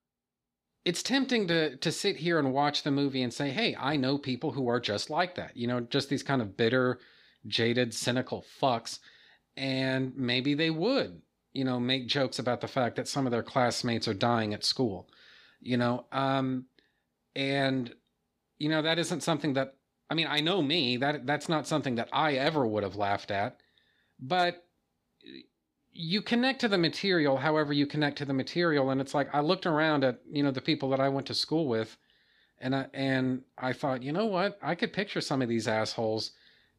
it's tempting to to sit here and watch the movie and say hey i know people who are just like that you know just these kind of bitter jaded cynical fucks and maybe they would you know make jokes about the fact that some of their classmates are dying at school you know um and you know that isn't something that i mean i know me that that's not something that i ever would have laughed at but you connect to the material however you connect to the material and it's like I looked around at, you know, the people that I went to school with and I and I thought, you know what, I could picture some of these assholes